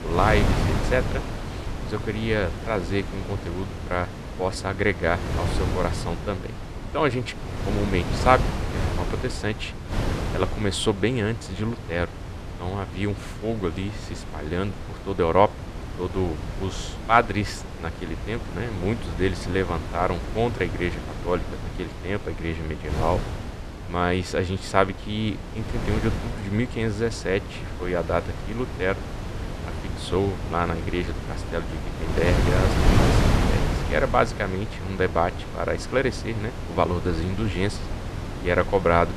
lives, e etc. Mas eu queria trazer aqui um conteúdo para que possa agregar ao seu coração também. Então, a gente comumente sabe que a Reforma Protestante ela começou bem antes de Lutero. Então havia um fogo ali se espalhando por toda a Europa, por todos os padres naquele tempo, né? Muitos deles se levantaram contra a Igreja Católica daquele tempo, a Igreja medieval. Mas a gente sabe que em 31 de outubro de 1517 foi a data que Lutero afixou lá na Igreja do Castelo de Wittenberg as 95 teses, que era basicamente um debate para esclarecer, né, o valor das indulgências que era cobrado